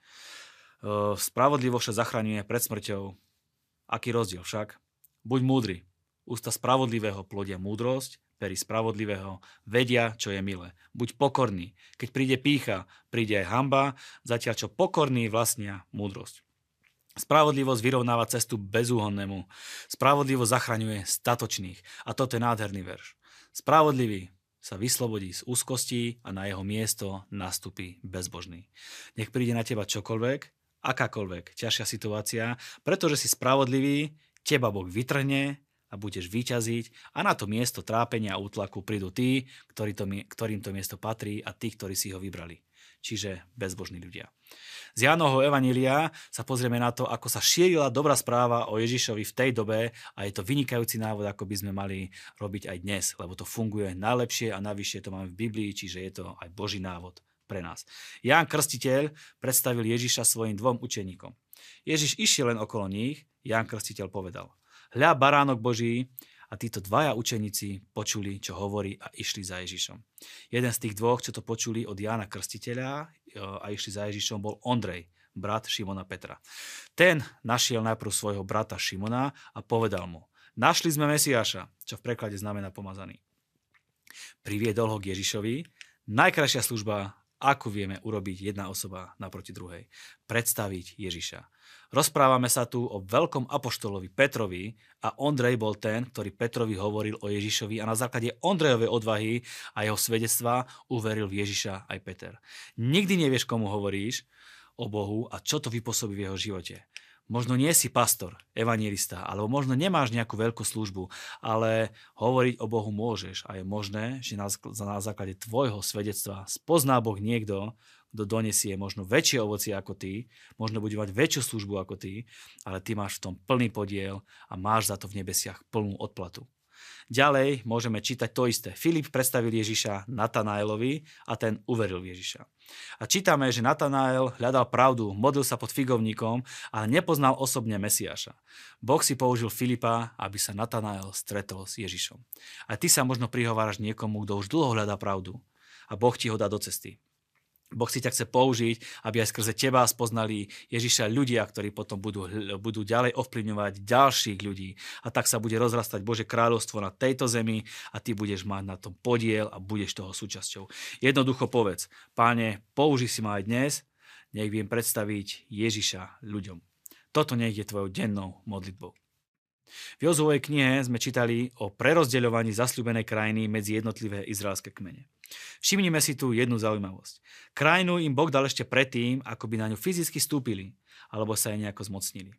Spravodlivosť zachraňuje pred smrťou. Aký rozdiel však? Buď múdry, Ústa spravodlivého plodia múdrosť, pery spravodlivého vedia, čo je milé. Buď pokorný. Keď príde pícha, príde aj hamba, zatiaľ čo pokorný vlastnia múdrosť. Spravodlivosť vyrovnáva cestu bezúhonnému. Spravodlivosť zachraňuje statočných. A toto je nádherný verš. Spravodlivý sa vyslobodí z úzkosti a na jeho miesto nastupí bezbožný. Nech príde na teba čokoľvek, akákoľvek ťažšia situácia, pretože si spravodlivý, teba Boh vytrhne, a budeš vyťaziť. A na to miesto trápenia a útlaku prídu tí, ktorý to mi, ktorým to miesto patrí a tí, ktorí si ho vybrali. Čiže bezbožní ľudia. Z Jánovho Evanília sa pozrieme na to, ako sa šírila dobrá správa o Ježišovi v tej dobe. A je to vynikajúci návod, ako by sme mali robiť aj dnes. Lebo to funguje najlepšie a najvyššie to máme v Biblii, čiže je to aj boží návod pre nás. Ján Krstiteľ predstavil Ježiša svojim dvom učeníkom. Ježiš išiel len okolo nich, Ján Krstiteľ povedal hľa baránok Boží a títo dvaja učeníci počuli, čo hovorí a išli za Ježišom. Jeden z tých dvoch, čo to počuli od Jána Krstiteľa a išli za Ježišom, bol Ondrej, brat Šimona Petra. Ten našiel najprv svojho brata Šimona a povedal mu, našli sme Mesiáša, čo v preklade znamená pomazaný. Priviedol ho k Ježišovi, najkrajšia služba ako vieme urobiť jedna osoba naproti druhej. Predstaviť Ježiša. Rozprávame sa tu o veľkom apoštolovi Petrovi a Ondrej bol ten, ktorý Petrovi hovoril o Ježišovi a na základe Ondrejovej odvahy a jeho svedectva uveril v Ježiša aj Peter. Nikdy nevieš, komu hovoríš o Bohu a čo to vypôsobí v jeho živote možno nie si pastor, evangelista, alebo možno nemáš nejakú veľkú službu, ale hovoriť o Bohu môžeš a je možné, že na základe tvojho svedectva spozná Boh niekto, kto donesie možno väčšie ovoci ako ty, možno bude mať väčšiu službu ako ty, ale ty máš v tom plný podiel a máš za to v nebesiach plnú odplatu. Ďalej môžeme čítať to isté. Filip predstavil Ježiša Nathanaelovi a ten uveril v Ježiša. A čítame, že Nathanael hľadal pravdu, modlil sa pod figovníkom, ale nepoznal osobne Mesiáša. Boh si použil Filipa, aby sa Nathanael stretol s Ježišom. A ty sa možno prihováraš niekomu, kto už dlho hľadá pravdu. A Boh ti ho dá do cesty. Boh si ťa chce použiť, aby aj skrze teba spoznali Ježiša ľudia, ktorí potom budú, budú ďalej ovplyvňovať ďalších ľudí. A tak sa bude rozrastať Bože kráľovstvo na tejto zemi a ty budeš mať na tom podiel a budeš toho súčasťou. Jednoducho povedz, páne, použi si ma aj dnes, nech viem predstaviť Ježiša ľuďom. Toto niekde je tvojou dennou modlitbou. V Jozúvej knihe sme čítali o prerozdeľovaní zasľúbenej krajiny medzi jednotlivé izraelské kmene. Všimnime si tu jednu zaujímavosť. Krajinu im Boh dal ešte predtým, ako by na ňu fyzicky vstúpili, alebo sa jej nejako zmocnili.